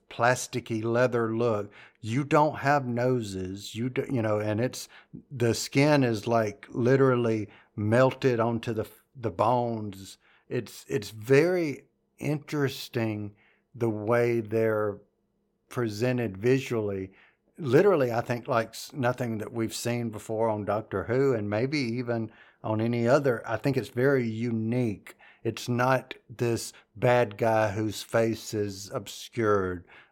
plasticky leather look you don't have noses you do, you know and it's the skin is like literally melted onto the the bones it's it's very interesting the way they're presented visually literally i think like nothing that we've seen before on doctor who and maybe even on any other i think it's very unique it's not this bad guy whose face is obscured,